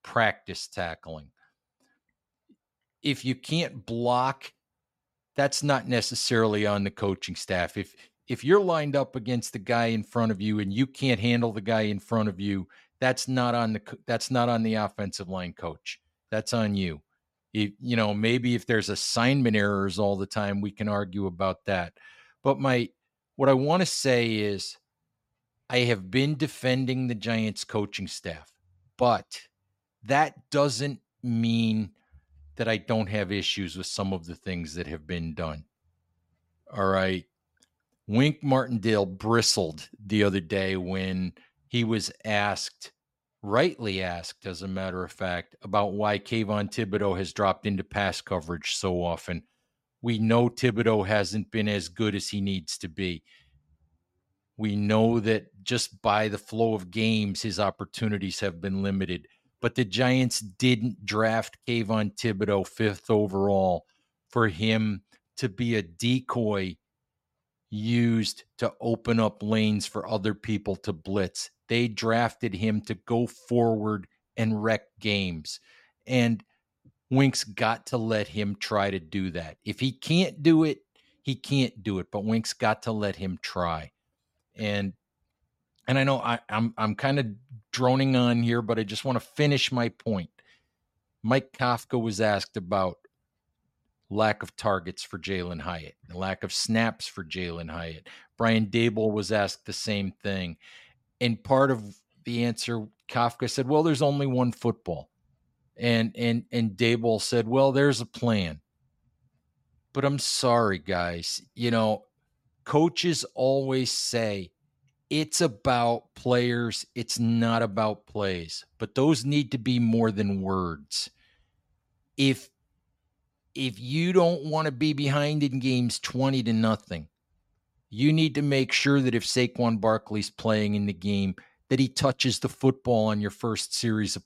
practice tackling. If you can't block, that's not necessarily on the coaching staff. If if you're lined up against the guy in front of you and you can't handle the guy in front of you, that's not on the that's not on the offensive line coach. That's on you. If, you know, maybe if there's assignment errors all the time, we can argue about that. But my, what I want to say is, I have been defending the Giants' coaching staff, but that doesn't mean that I don't have issues with some of the things that have been done. All right. Wink Martindale bristled the other day when he was asked, rightly asked, as a matter of fact, about why Kayvon Thibodeau has dropped into pass coverage so often. We know Thibodeau hasn't been as good as he needs to be. We know that just by the flow of games, his opportunities have been limited. But the Giants didn't draft Kayvon Thibodeau fifth overall for him to be a decoy used to open up lanes for other people to blitz they drafted him to go forward and wreck games and wink's got to let him try to do that if he can't do it he can't do it but wink's got to let him try and and i know I, i'm i'm kind of droning on here but i just want to finish my point mike kafka was asked about lack of targets for Jalen Hyatt, the lack of snaps for Jalen Hyatt, Brian Dable was asked the same thing. And part of the answer Kafka said, well, there's only one football and, and, and Dable said, well, there's a plan, but I'm sorry, guys, you know, coaches always say it's about players. It's not about plays, but those need to be more than words. If, if you don't want to be behind in games 20 to nothing, you need to make sure that if Saquon Barkley's playing in the game, that he touches the football on your first series of